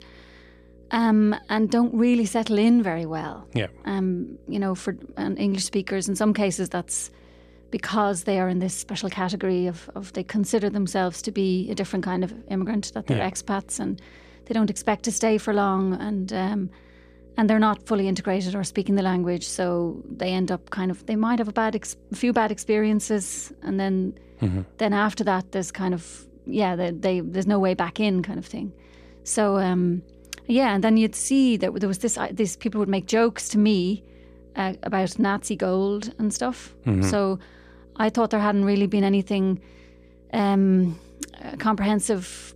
um, and don't really settle in very well. Yeah. Um, you know, for uh, English speakers, in some cases, that's. Because they are in this special category of of they consider themselves to be a different kind of immigrant that they're yeah. expats and they don't expect to stay for long and um, and they're not fully integrated or speaking the language so they end up kind of they might have a bad ex- few bad experiences and then mm-hmm. then after that there's kind of yeah they, they there's no way back in kind of thing so um, yeah and then you'd see that there was this these people would make jokes to me. Uh, about nazi gold and stuff mm-hmm. so i thought there hadn't really been anything um uh, comprehensive